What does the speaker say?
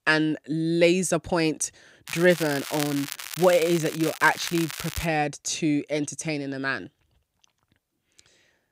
and laser point driven on what it is that you're actually prepared to entertain in a man